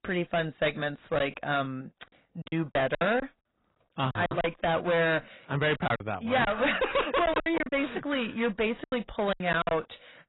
pretty fun segments like um Do Better. Uh-huh. I like that, where I'm very proud of that one. Yeah. well, where you're basically you're basically pulling out